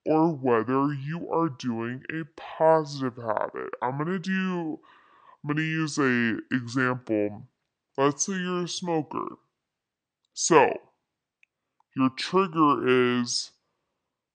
Or whether you are doing a positive habit. I'm gonna do. I'm gonna use a example. Let's say you're a smoker. So your trigger is